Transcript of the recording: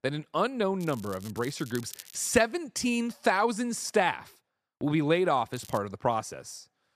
that an unknown number of Embracer Group's 17,000 staff will be laid off as part of the process.